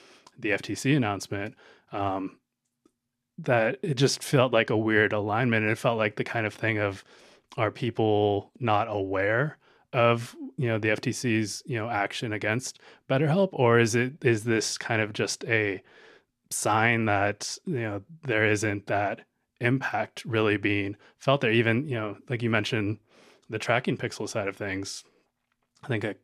the FTC announcement, um, that it just felt like a weird alignment, and it felt like the kind of thing of are people not aware? Of you know the FTC's you know action against BetterHelp, or is it is this kind of just a sign that you know there isn't that impact really being felt there? Even you know, like you mentioned, the tracking pixel side of things. I think a